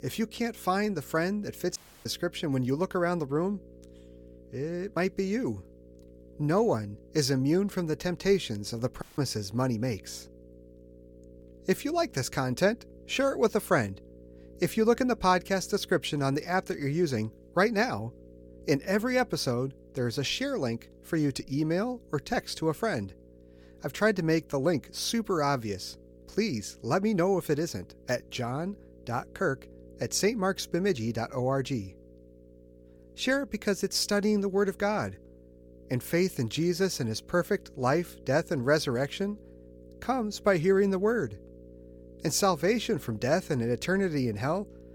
If you can't find the friend that fits description when you look around the room, it might be you. No one is immune from the temptations of the promises money makes. If you like this content, share it with a friend. If you look in the podcast description on the app that you're using right now, in every episode, there is a share link for you to email or text to a friend. I've tried to make the link super obvious. Please let me know if it isn't at john.kirk at Share it because it's studying the Word of God. And faith in Jesus and his perfect life, death, and resurrection comes by hearing the Word. And salvation from death and an eternity in hell